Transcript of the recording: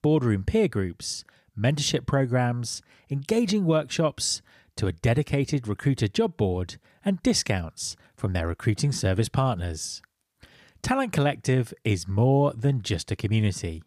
boardroom peer groups, mentorship programs, engaging workshops, to a dedicated recruiter job board, and discounts from their recruiting service partners. Talent Collective is more than just a community.